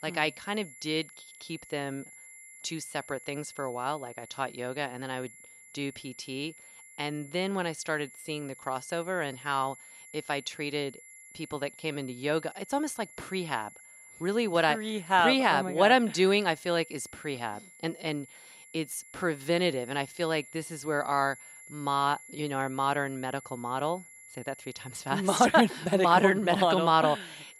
like mm-hmm. i kind of did keep them two separate things for a while like i taught yoga and then i would do pt and then when i started seeing the crossover and how if i treated people that came into yoga it's almost like prehab really what prehab, i prehab oh what God. i'm doing i feel like is prehab and and it's preventative and i feel like this is where our mo- you know our modern medical model say that three times fast modern, medical, modern, medical, modern model. medical model